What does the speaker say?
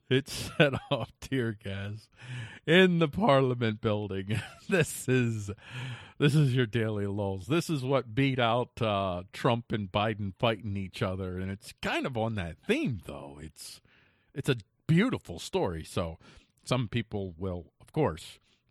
It set off tear gas in the Parliament building. This is this is your daily lulls. This is what beat out uh, Trump and Biden fighting each other. And it's kind of on that theme, though. It's it's a beautiful story. So some people will, of course,